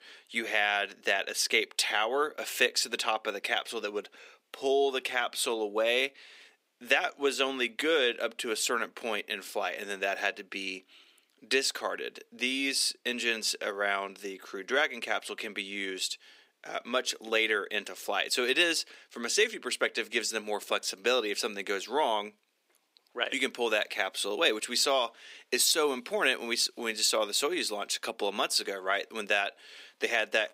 you had that escape tower affixed to the top of the capsule that would pull the capsule away that was only good up to a certain point in flight and then that had to be Discarded these engines around the crew dragon capsule can be used uh, much later into flight, so it is from a safety perspective gives them more flexibility if something goes wrong right you can pull that capsule away, which we saw is so important when we when we just saw the Soyuz launch a couple of months ago right when that they had that